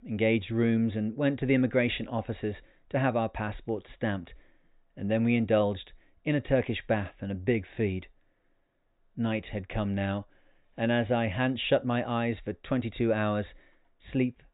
engaged rooms and went to the immigration offices to have our passports stamped, and then we indulged in a Turkish bath and a big feed. Night had come now, and as I hadn't shut my eyes for twenty-two hours, sleep